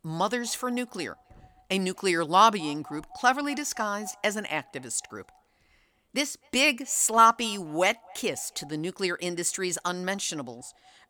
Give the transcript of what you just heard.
Mothers for Nuclear, a nuclear lobbying group cleverly disguised as an activist group this big sloppy wet kiss to the nuclear industry's unmentionables